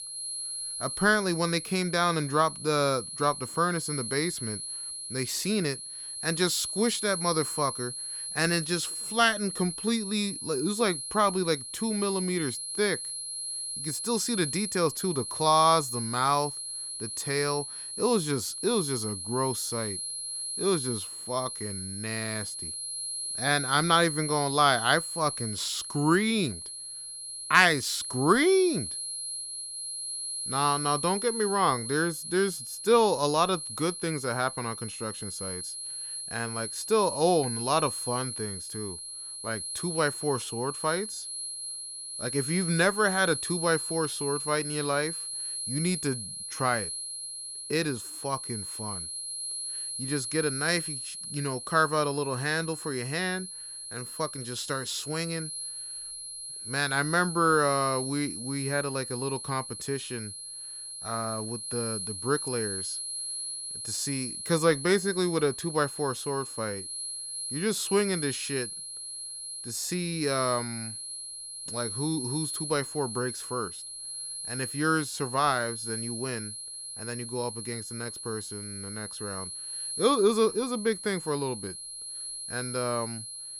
Apparently, when they came down and dropped the dropped the furnace in the basement, they seen it and just squished that motherfucker. And it just flattened completely. It was like probably like two millimeters thick you can still see the details too the claws the mouth the tail it was just it was just a gross sight it was just fucking nasty and i'm not even gonna lie i fucking screamed i screamed now now don't get me wrong there's there's still a lot of good things that happen on construction sites and like still oh and a lot of fun things too like 2x4 sword fights like, if you've never had a 2x4 sword fight in your life, you need to try it. It is fucking fun. You just get a knife, you, you know, carve out a little handle for your hand, and fucking just start swinging. Man, I remember uh, we we had a, like a little competition uh, with the, the bricklayers to see. Because, like, basically, with a 2x4 sword fight, you're just swinging this shit to see. Um, Like who who's two by four breaks first, and if yours survives, then you win, and then you go up against the next person, the next round. It was a it was a big thing for a little bit, and um,